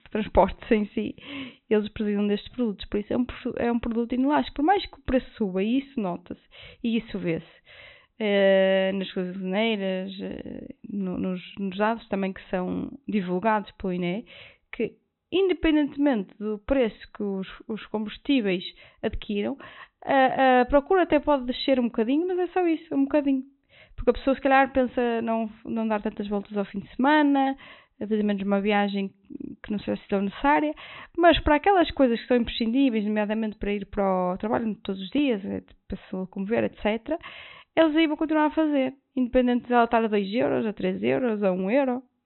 transportes em si, eles precisam destes produtos. Por isso é um, é um produto inelástico. Por mais que o preço suba, isso nota-se, e isso vê-se é, nas coisas é, no, nos, nos dados também que são divulgados pelo INE, que. Independentemente do preço que os, os combustíveis adquiram, a, a procura até pode descer um bocadinho, mas é só isso, um bocadinho. Porque a pessoa, se calhar, pensa não, não dar tantas voltas ao fim de semana, a fazer menos uma viagem que não sei se necessária, mas para aquelas coisas que são imprescindíveis, nomeadamente para ir para o trabalho todos os dias, para se locomover, etc., eles aí vão continuar a fazer, independente de ela estar a 2 euros, a 3 euros, a 1 euro.